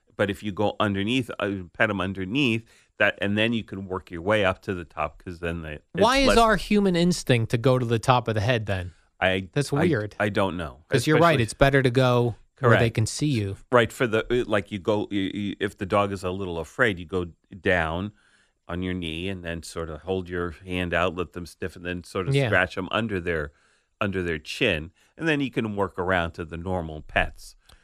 but if you go underneath pet them underneath that, and then you can work your way up to the top because then they. Why is less, our human instinct to go to the top of the head then? I that's weird. I, I don't know because you're right. It's better to go correct. where they can see you. Right for the like you go you, you, if the dog is a little afraid, you go down on your knee and then sort of hold your hand out, let them sniff, and then sort of yeah. scratch them under their under their chin, and then you can work around to the normal pets.